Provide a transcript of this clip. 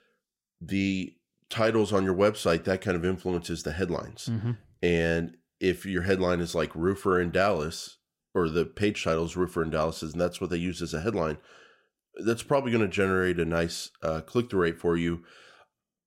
the titles on your website that kind of influences the headlines mm-hmm. and if your headline is like roofer in dallas or the page titles roofer in dallas and that's what they use as a headline that's probably going to generate a nice uh, click-through rate for you